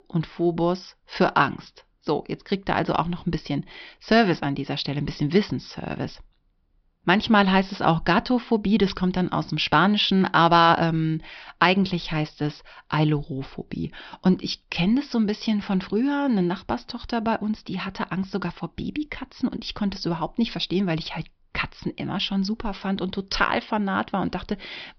und Phobos für Angst. So, jetzt kriegt er also auch noch ein bisschen Service an dieser Stelle, ein bisschen Wissensservice. Manchmal heißt es auch Gattophobie, das kommt dann aus dem Spanischen, aber ähm, eigentlich heißt es eilorophobie. Und ich kenne das so ein bisschen von früher, eine Nachbarstochter bei uns, die hatte Angst sogar vor Babykatzen und ich konnte es überhaupt nicht verstehen, weil ich halt Katzen immer schon super fand und total fanat war und dachte,